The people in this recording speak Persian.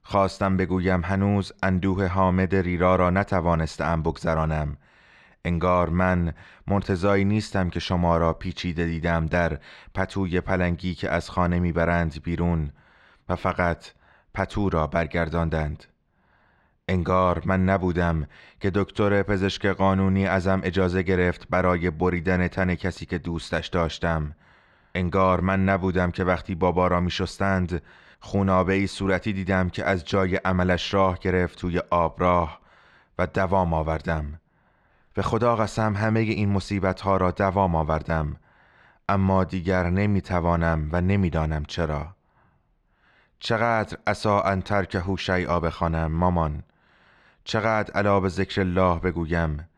خواستم بگویم هنوز اندوه حامد ریرا را نتوانستم بگذرانم انگار من مرتضایی نیستم که شما را پیچیده دیدم در پتوی پلنگی که از خانه می برند بیرون و فقط پتو را برگرداندند انگار من نبودم که دکتر پزشک قانونی ازم اجازه گرفت برای بریدن تن کسی که دوستش داشتم انگار من نبودم که وقتی بابا را می شستند ای صورتی دیدم که از جای عملش راه گرفت توی آب راه و دوام آوردم به خدا قسم همه این مصیبت ها را دوام آوردم اما دیگر نمی توانم و نمیدانم چرا چقدر اصا انتر که هوشی آب خانم. مامان چقدر علا به ذکر الله بگویم